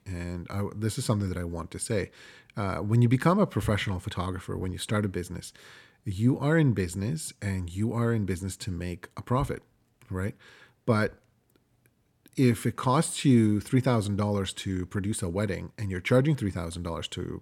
and I, this is something that I want to say. Uh, when you become a professional photographer, when you start a business, you are in business and you are in business to make a profit, right? But if it costs you three thousand dollars to produce a wedding and you're charging three thousand dollars to